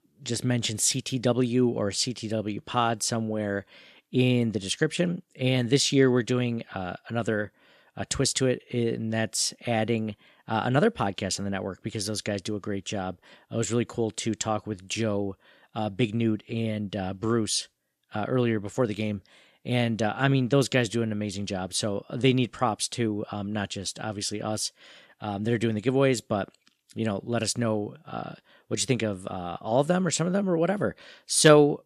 just mention CTW or CTW pod somewhere. In the description, and this year we're doing uh, another uh, twist to it, and that's adding uh, another podcast on the network because those guys do a great job. Uh, it was really cool to talk with Joe, uh, Big Newt, and uh, Bruce uh, earlier before the game, and uh, I mean those guys do an amazing job, so they need props too, um, not just obviously us. Um, they're doing the giveaways, but you know, let us know uh, what you think of uh, all of them or some of them or whatever. So.